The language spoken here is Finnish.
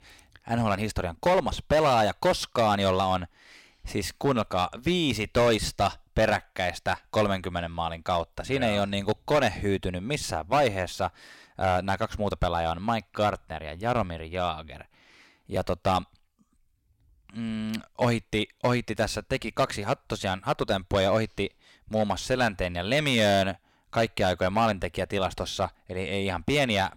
NHL:n historian kolmas pelaaja koskaan, jolla on siis kuunnelkaa 15 peräkkäistä 30 maalin kautta. Siinä yeah. ei ole niin kuin, kone hyytynyt missään vaiheessa. Nämä kaksi muuta pelaajaa on Mike Gartner ja Jaromir Jaager. Ja tota, Ohitti, ohitti, tässä, teki kaksi hattosian ja ohitti muun muassa selänteen ja lemiöön kaikkia aikojen maalintekijä tilastossa, eli ei ihan pieniä